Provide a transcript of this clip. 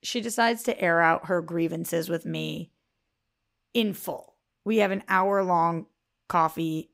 she decides to air out her grievances with me in full. We have an hour-long coffee